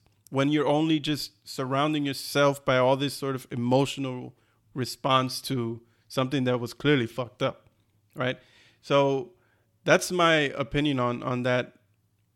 when you're only just surrounding yourself by all this sort of emotional response to something that was clearly fucked up. Right? So that's my opinion on on that